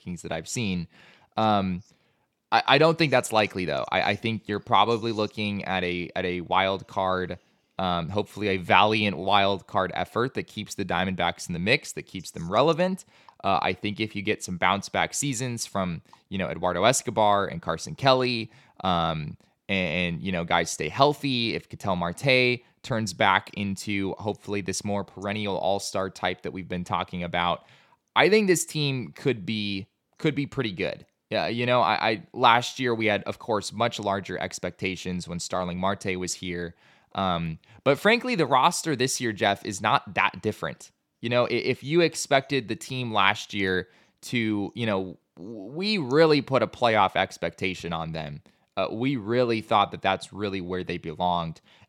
that I've seen um I don't think that's likely though. I think you're probably looking at a at a wild card, um, hopefully a valiant wild card effort that keeps the Diamondbacks in the mix that keeps them relevant. Uh, I think if you get some bounce back seasons from you know Eduardo Escobar and Carson Kelly um, and, and you know, guys stay healthy if Cattell Marte turns back into hopefully this more perennial all-star type that we've been talking about, I think this team could be could be pretty good yeah, you know, I, I last year we had, of course, much larger expectations when starling marte was here. Um, but frankly, the roster this year, jeff, is not that different. you know, if you expected the team last year to, you know, we really put a playoff expectation on them. Uh, we really thought that that's really where they belonged.